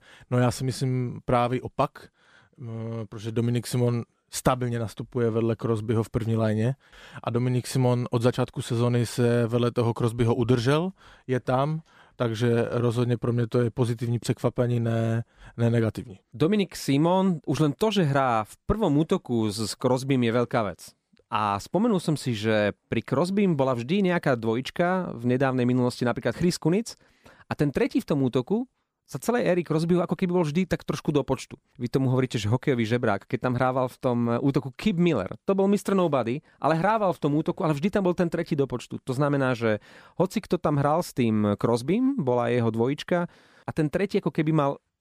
No já si myslím právě opak, mh, protože Dominik Simon stabilně nastupuje vedle Krosbyho v první léně a Dominik Simon od začátku sezony se vedle toho Krozbyho udržel, je tam, Takže rozhodne pre mňa to je pozitívne překvapení, ne, ne negatívne. Dominik Simon, už len to, že hrá v prvom útoku s Krozbím je veľká vec. A spomenul som si, že pri Krozbím bola vždy nejaká dvojička v nedávnej minulosti, napríklad Chris Kunic a ten tretí v tom útoku za celé Erik rozbil, ako keby bol vždy tak trošku do počtu. Vy tomu hovoríte, že hokejový žebrák, keď tam hrával v tom útoku Kib Miller, to bol Mr. Nobody, ale hrával v tom útoku, ale vždy tam bol ten tretí do počtu. To znamená, že hoci kto tam hral s tým Crosbym, bola jeho dvojička a ten tretí ako keby mal